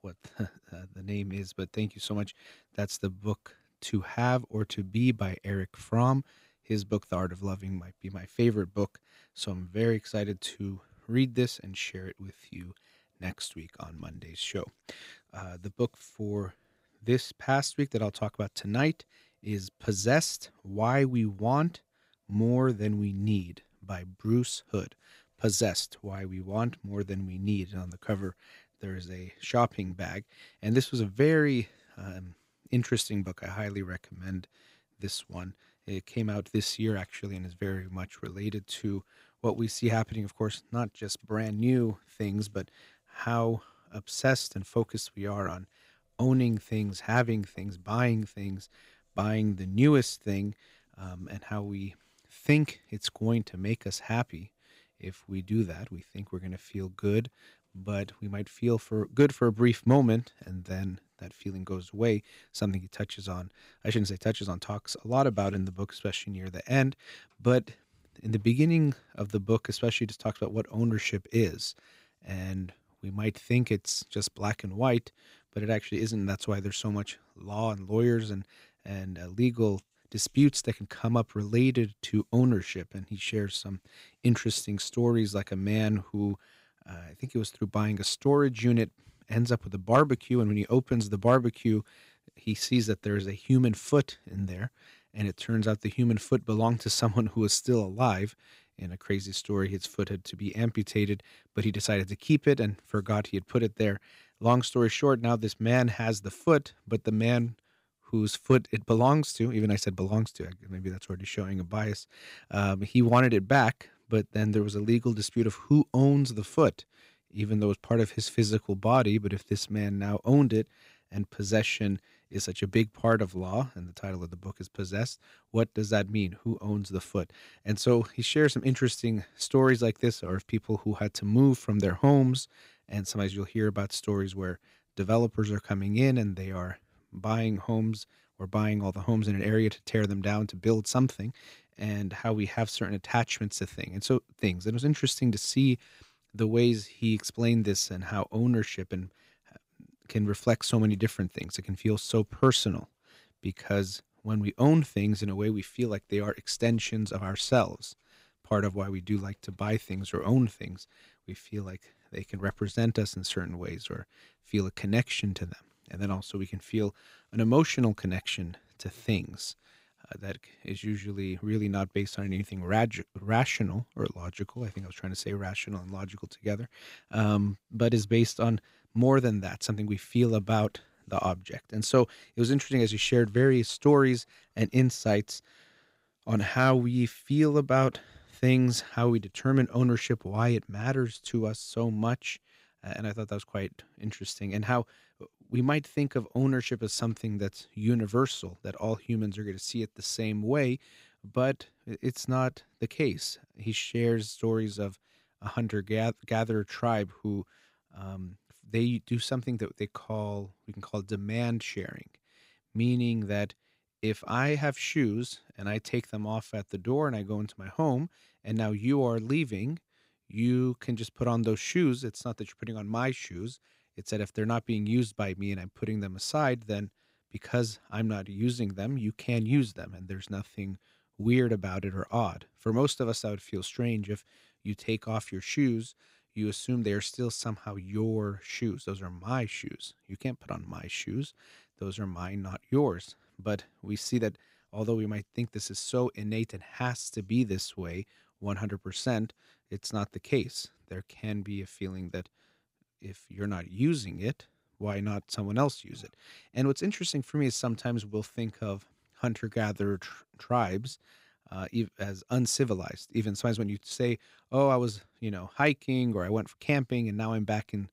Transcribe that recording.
what the, uh, the name is, but thank you so much. That's the book to have or to be by eric fromm his book the art of loving might be my favorite book so i'm very excited to read this and share it with you next week on monday's show uh, the book for this past week that i'll talk about tonight is possessed why we want more than we need by bruce hood possessed why we want more than we need and on the cover there's a shopping bag and this was a very um, Interesting book. I highly recommend this one. It came out this year actually and is very much related to what we see happening. Of course, not just brand new things, but how obsessed and focused we are on owning things, having things, buying things, buying the newest thing, um, and how we think it's going to make us happy if we do that. We think we're going to feel good. But we might feel for good for a brief moment, and then that feeling goes away. Something he touches on, I shouldn't say touches on talks a lot about in the book, especially near the end. But in the beginning of the book, especially just talks about what ownership is. and we might think it's just black and white, but it actually isn't. That's why there's so much law and lawyers and, and legal disputes that can come up related to ownership. And he shares some interesting stories like a man who, uh, I think it was through buying a storage unit, ends up with a barbecue. And when he opens the barbecue, he sees that there is a human foot in there. And it turns out the human foot belonged to someone who was still alive. In a crazy story, his foot had to be amputated, but he decided to keep it and forgot he had put it there. Long story short, now this man has the foot, but the man whose foot it belongs to, even I said belongs to, maybe that's already showing a bias, um, he wanted it back. But then there was a legal dispute of who owns the foot, even though it was part of his physical body. But if this man now owned it, and possession is such a big part of law, and the title of the book is Possessed, what does that mean? Who owns the foot? And so he shares some interesting stories like this, or of people who had to move from their homes. And sometimes you'll hear about stories where developers are coming in and they are buying homes. Or buying all the homes in an area to tear them down to build something, and how we have certain attachments to things. And so things. And it was interesting to see the ways he explained this and how ownership can reflect so many different things. It can feel so personal because when we own things in a way, we feel like they are extensions of ourselves. Part of why we do like to buy things or own things, we feel like they can represent us in certain ways or feel a connection to them. And then also, we can feel an emotional connection to things uh, that is usually really not based on anything rag- rational or logical. I think I was trying to say rational and logical together, um, but is based on more than that, something we feel about the object. And so it was interesting as you shared various stories and insights on how we feel about things, how we determine ownership, why it matters to us so much. And I thought that was quite interesting. And how. We might think of ownership as something that's universal, that all humans are going to see it the same way, but it's not the case. He shares stories of a hunter gatherer tribe who um, they do something that they call, we can call demand sharing, meaning that if I have shoes and I take them off at the door and I go into my home and now you are leaving, you can just put on those shoes. It's not that you're putting on my shoes. It's that if they're not being used by me and I'm putting them aside, then because I'm not using them, you can use them. And there's nothing weird about it or odd. For most of us, I would feel strange if you take off your shoes, you assume they are still somehow your shoes. Those are my shoes. You can't put on my shoes. Those are mine, not yours. But we see that although we might think this is so innate and has to be this way 100%, it's not the case. There can be a feeling that if you're not using it why not someone else use it and what's interesting for me is sometimes we'll think of hunter-gatherer tr- tribes uh, as uncivilized even sometimes when you say oh i was you know hiking or i went for camping and now i'm back in